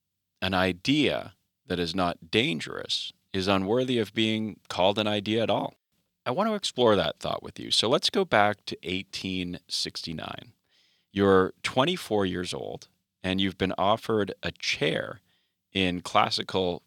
An idea that is not dangerous is unworthy of being called an idea at all. I want to explore that thought with you. So let's go back to 1869. You're 24 years old and you've been offered a chair in classical